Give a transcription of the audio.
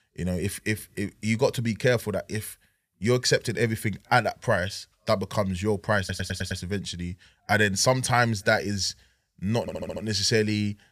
you know, if if, if you got to be careful that if you're accepting everything at that price, that becomes your price eventually. And then sometimes that is not necessarily